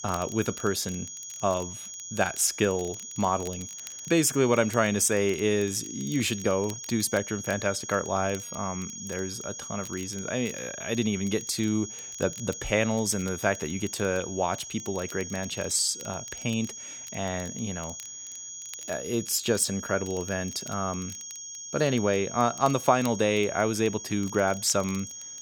uh with a person of that skill modeling Basically, what I'm trying to say is you should go to Spectrum Fantastic Art Live. Um, there's a ton of reasons. I I didn't even get to the, the panels and the fact that you get to watch people like Greg Manchester, uh paint. And, you know, it's just an incredible event. Um, but anyway, uh, on the final day, I was able to grab some